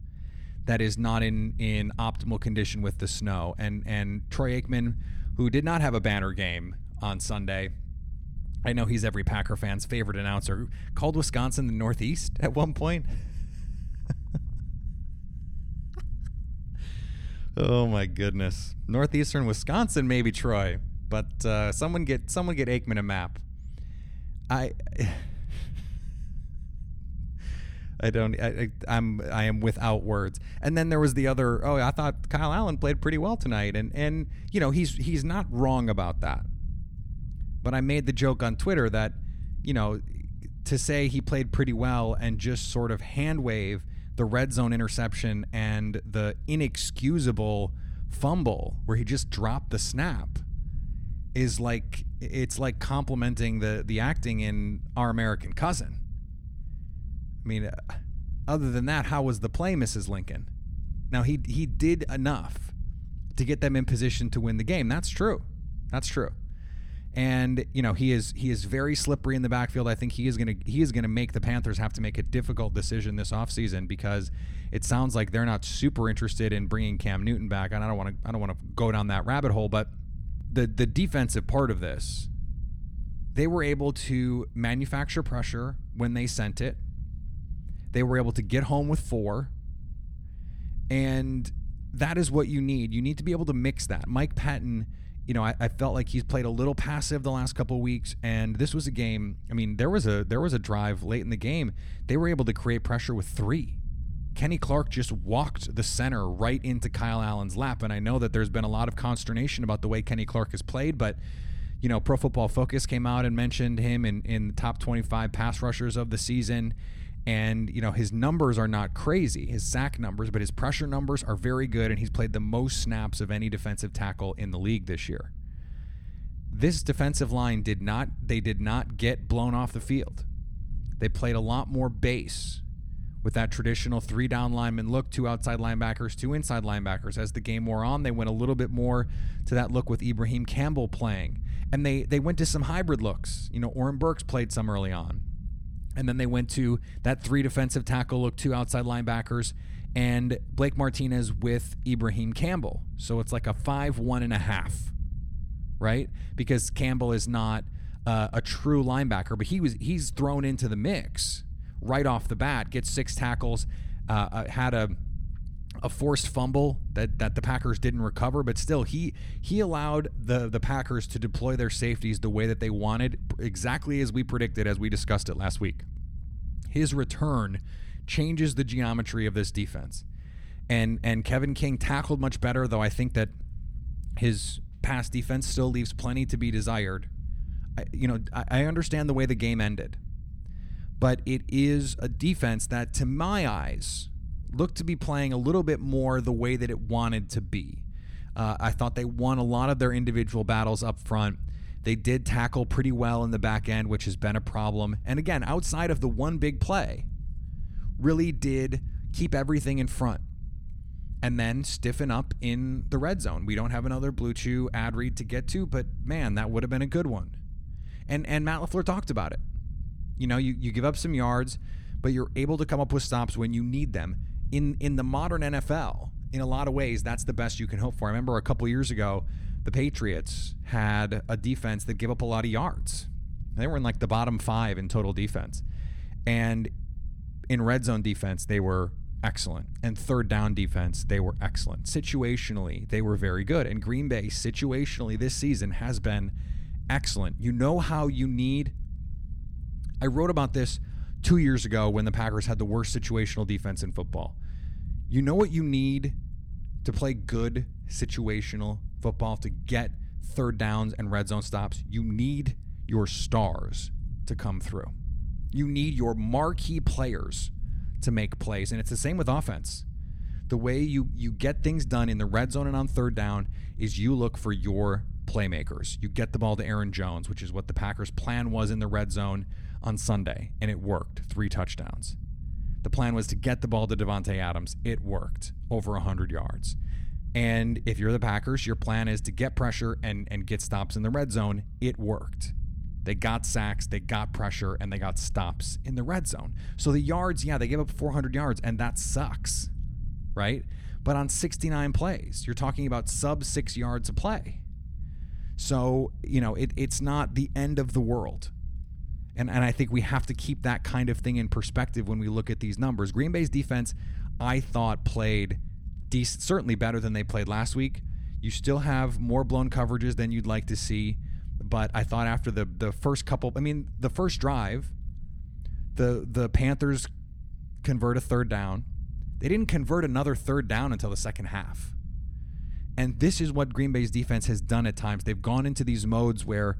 that is not in, in optimal condition with the snow and, and Troy Aikman who did not have a banner game on Sunday i know he's every packer fan's favorite announcer called wisconsin the northeast at one point oh my goodness northeastern wisconsin maybe troy but uh, someone get someone get aikman a map i i don't I, I i'm i am without words and then there was the other oh i thought kyle allen played pretty well tonight and and you know he's he's not wrong about that but I made the joke on Twitter that, you know, to say he played pretty well and just sort of hand wave the red zone interception and the inexcusable fumble where he just dropped the snap is like, it's like complimenting the, the acting in Our American Cousin. I mean, other than that, how was the play, Mrs. Lincoln? Now, he, he did enough to get them in position to win the game. That's true. That's true and you know he is he is very slippery in the backfield i think he is going to he is going to make the panthers have to make a difficult decision this offseason because it sounds like they're not super interested in bringing cam newton back and i don't want to i don't want to go down that rabbit hole but the the defensive part of this they were able to manufacture pressure when they sent it they were able to get home with four and that is what you need you need to be able to mix that mike patton you know, I, I felt like he's played a little passive the last couple of weeks, and this was a game. I mean, there was a there was a drive late in the game. They were able to create pressure with three. Kenny Clark just walked the center right into Kyle Allen's lap. And I know that there's been a lot of consternation about the way Kenny Clark has played, but you know, Pro Football Focus came out and mentioned him in in the top twenty-five pass rushers of the season and you know his numbers are not crazy his sack numbers but his pressure numbers are very good and he's played the most snaps of any defensive tackle in the league this year this defensive line did not they did not get blown off the field they played a lot more base with that traditional three down lineman look two outside linebackers two inside linebackers as the game wore on they went a little bit more to that look with Ibrahim Campbell playing and they they went to some hybrid looks you know Oren Burks played some early on and then they went to that three defensive tackle look two outside linebackers and blake martinez with ibrahim campbell so it's like a five one and a half right because campbell is not uh, a true linebacker but he was, he's thrown into the mix right off the bat gets six tackles uh, had a, a forced fumble that, that the Packers didn't recover, but still, he he allowed the the Packers to deploy their safeties the way that they wanted, exactly as we predicted, as we discussed it last week. His return changes the geometry of this defense, and and Kevin King tackled much better, though I think that his past defense still leaves plenty to be desired. I, you know, I, I understand the way the game ended, but it is a defense that, to my eyes. Looked to be playing a little bit more the way that it wanted to be. Uh, I thought they won a lot of their individual battles up front. They did tackle pretty well in the back end, which has been a problem. And again, outside of the one big play, really did keep everything in front and then stiffen up in the red zone. We don't have another blue chew ad read to get to, but man, that would have been a good one. And, and Matt LaFleur talked about it. You know, you, you give up some yards, but you're able to come up with stops when you need them. In, in the modern nfl, in a lot of ways, that's the best you can hope for. i remember a couple of years ago, the patriots had a defense that gave up a lot of yards. they were in like the bottom five in total defense. and in red zone defense, they were excellent. and third-down defense, they were excellent. situationally, they were very good. and green bay, situationally this season, has been excellent. you know how you need. i wrote about this two years ago when the packers had the worst situational defense in football. You know what you need to play good situational football to get third downs and red zone stops? You need your stars to come through. You need your marquee players to make plays and it's the same with offense. The way you you get things done in the red zone and on third down is you look for your playmakers. You get the ball to Aaron Jones, which is what the Packers plan was in the red zone on Sunday and it worked, 3 touchdowns. The plan was to get the ball to Devonte Adams. It worked over 100 yards. And if you're the Packers, your plan is to get pressure and, and get stops in the red zone. It worked. They got sacks, they got pressure, and they got stops in the red zone. So the yards, yeah, they gave up 400 yards, and that sucks, right? But on 69 plays, you're talking about sub six yards a play. So, you know, it, it's not the end of the world and and I think we have to keep that kind of thing in perspective when we look at these numbers. Green Bay's defense I thought played decent certainly better than they played last week. You still have more blown coverages than you'd like to see, but I thought after the the first couple, I mean, the first drive, the the Panthers convert a third down. They didn't convert another third down until the second half. And this is what Green Bay's defense has done at times. They've gone into these modes where